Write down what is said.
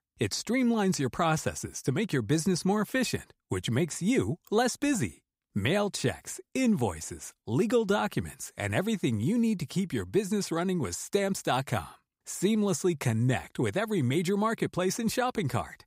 It streamlines your processes to make your business more efficient, which makes you less busy. Mail checks, invoices, legal documents, and everything you need to keep your business running with Stamps.com seamlessly connect with every major marketplace and shopping cart.